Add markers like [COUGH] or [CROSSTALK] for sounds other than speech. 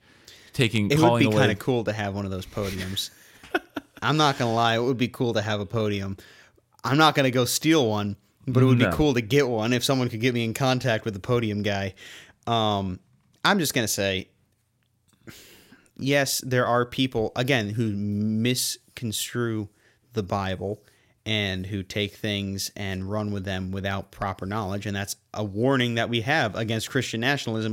taking. It calling would be kind of cool to have one of those podiums. [LAUGHS] I'm not gonna lie; it would be cool to have a podium. I'm not gonna go steal one but it would be no. cool to get one if someone could get me in contact with the podium guy um, i'm just going to say yes there are people again who misconstrue the bible and who take things and run with them without proper knowledge and that's a warning that we have against christian